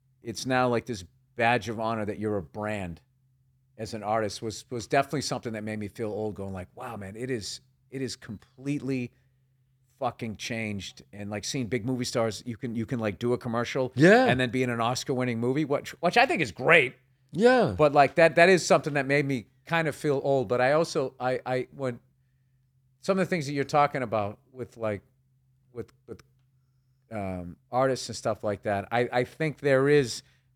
it's now like this badge of honor that you're a brand as an artist was was definitely something that made me feel old going like wow man it is it is completely fucking changed and like seeing big movie stars you can you can like do a commercial yeah and then be in an oscar winning movie which which i think is great yeah but like that that is something that made me kind of feel old but i also i i went some of the things that you're talking about with like with with um, artists and stuff like that. I, I think there is,